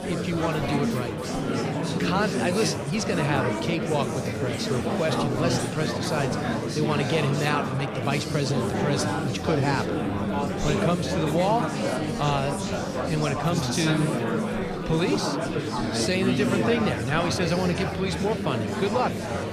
If you want to do it right, I listen. He's going to have a cakewalk with the press, no question. Unless the press decides they want to get him out and make the vice president the president, which could happen. When it comes to the wall, uh, and when it comes to police, saying a different thing now. Now he says I want to give police more funding. Good luck.